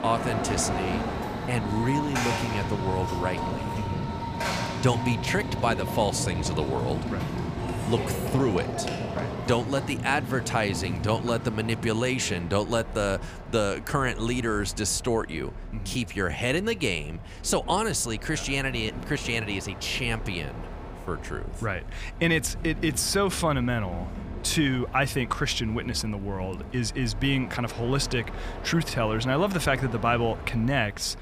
authenticity, and really looking at the world rightly. Mm-hmm don't be tricked by the false things of the world right look through it right don't let the advertising don't let the manipulation don't let the the current leaders distort you mm-hmm. keep your head in the game so honestly christianity yeah. christianity is a champion for truth right and it's it, it's so fundamental to i think christian witness in the world is is being kind of holistic truth tellers and i love the fact that the bible connects